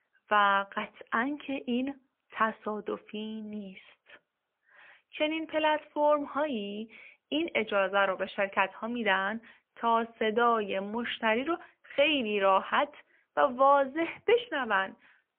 و قطعا که این تصادفی نیست چنین پلتفرم هایی این اجازه رو به شرکت ها میدن تا صدای مشتری رو خیلی راحت و واضح بشنون